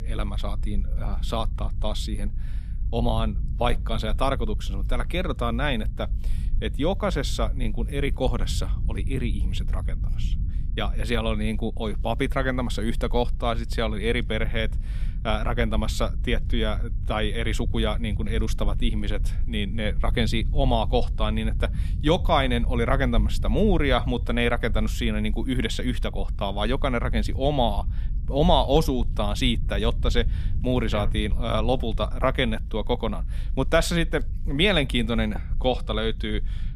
elämä saatiin äh, saattaa taas siihen omaan paikkaansa ja tarkoituksensa, mutta täällä kerrotaan näin, että, että jokaisessa niin kuin eri kohdassa oli eri ihmiset rakentamassa. Ja, ja siellä oli, niin kuin, oli papit rakentamassa yhtä kohtaa, sitten siellä oli eri perheet rakentamassa tiettyjä tai eri sukuja niin kuin edustavat ihmiset, niin ne rakensi omaa kohtaan niin, että jokainen oli rakentamassa sitä muuria, mutta ne ei rakentanut siinä niin kuin yhdessä yhtä kohtaa, vaan jokainen rakensi omaa, omaa osuuttaan siitä, jotta se muuri saatiin lopulta rakennettua kokonaan. Mutta tässä sitten mielenkiintoinen kohta löytyy,